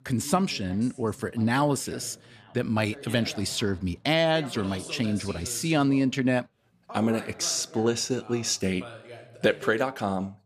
consumption or for analysis that might eventually serve me ads or might change what I see on the internet? I'm going to explicitly state that Pray.com